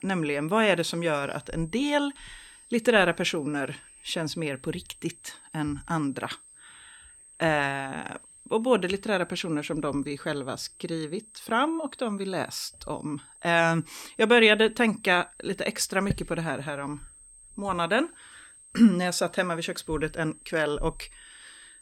nämligen vad är det som gör att en del litterära personer känns mer på riktigt än andra? Eh, och både litterära personer som de vi själva skrivit fram och de vi läst om. Eh, jag började tänka lite extra mycket på det här här om månaden. När jag satt hemma vid köksbordet en kväll och